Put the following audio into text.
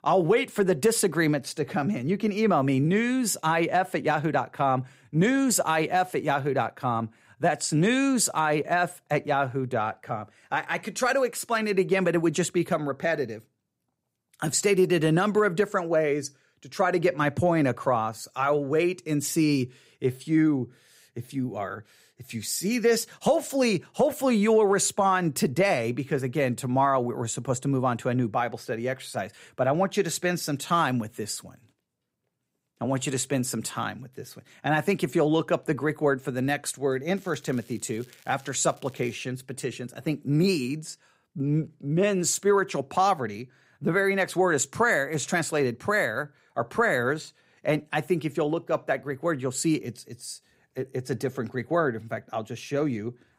I'll wait for the disagreements to come in. You can email me newsif at yahoo.com, newsif at yahoo.com. That's newsif at yahoo.com. I, I could try to explain it again, but it would just become repetitive. I've stated it a number of different ways to try to get my point across. I'll wait and see if you if you are if you see this hopefully hopefully you will respond today because again tomorrow we're supposed to move on to a new bible study exercise but i want you to spend some time with this one i want you to spend some time with this one and i think if you'll look up the greek word for the next word in 1 timothy 2 after supplications petitions i think needs men's spiritual poverty the very next word is prayer is translated prayer or prayers and i think if you'll look up that greek word you'll see it's it's it's a different Greek word. In fact, I'll just show you.